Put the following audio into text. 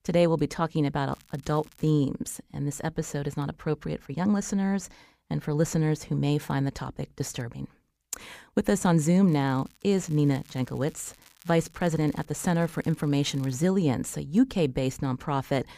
Today, we'll be talking about adult themes, and this episode is not appropriate for young listeners and for listeners who may find the topic disturbing. With us on Zoom now is Nina Jankowicz. Vice President at the Center for Information Resilience, a UK based nonprofit